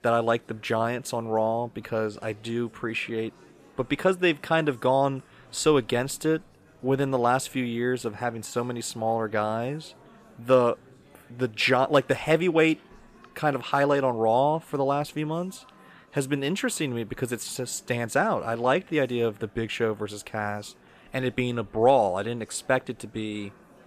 that I like the giants on Raw because I do appreciate but because they've kind of gone so against it within the last few years of having so many smaller guys the the like the heavyweight kind of highlight on Raw for the last few months has been interesting to me because it just stands out. I like the idea of the big show versus cast and it being a brawl. I didn't expect it to be